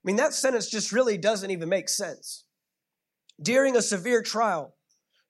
I mean, that sentence just really doesn't even make sense. During a severe trial